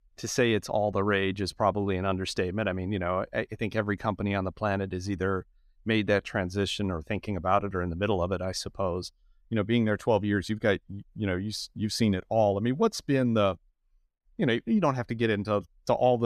to say it's all the rage is probably an understatement. I mean, you know, I, I think every company on the planet is either made that transition or thinking about it or in the middle of it, I suppose, you know, being there 12 years, you've got, you know, you, you've seen it all. I mean, what's been the, you know, you don't have to get into to all